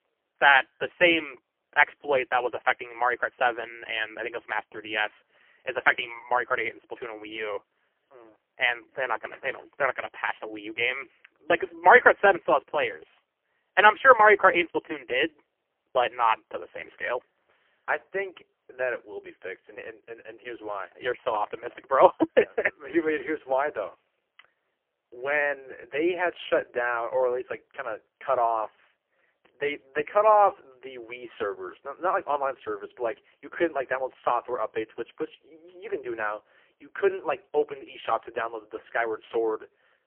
that the same exploit that was affecting Mario Kart Seven and I think it was Smash 3DS is affecting Mario Kart eight and Splatoon and Wii U. Mm. And they're not gonna they don't they're not gonna patch the Wii U game. Like Mario Kart seven still has players. And I'm sure Mario Kart Eight and Splatoon did, but not to the same scale. I think that it will be fixed, and and, and, and here's why. You're so optimistic, bro. here's why though when they had shut down or at least like kind of cut off they they cut off the wii servers not, not like online servers but like you couldn't like download software updates which which you can do now you couldn't like open the eshop to download the skyward sword